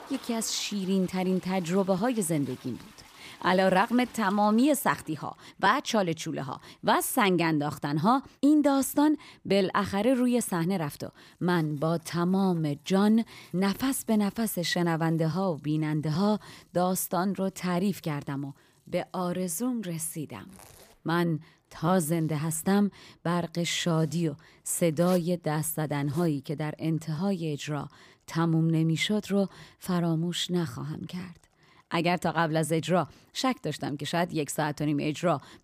از شیرین ترین تجربه های زندگیم بود علا رقم تمامی سختی ها و چال چوله ها و سنگ انداختن ها این داستان بالاخره روی صحنه رفت و من با تمام جان نفس به نفس شنونده ها و بیننده ها داستان رو تعریف کردم و به آرزوم رسیدم من تا زنده هستم برق شادی و صدای دست زدنهایی که در انتهای اجرا تموم نمیشد رو فراموش نخواهم کرد اگر تا قبل از اجرا شک داشتم که شاید یک ساعت و نیم اجرا